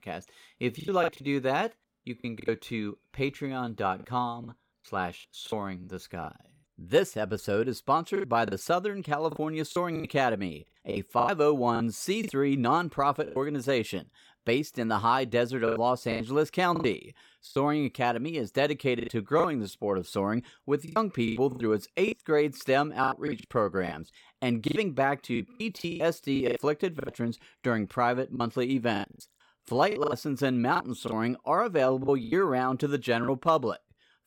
if you like to do that you can go to patreon.com slash soaring the sky this episode is sponsored by the Southern California Soaring Academy, a 501c3 nonprofit organization based in the high desert of Los Angeles County. Soaring Academy is dedicated to growing the sport of soaring with young people through its eighth grade STEM outreach programs and giving back to PTSD afflicted veterans during private monthly events. Flight lessons and mountain soaring are available year round to the general public.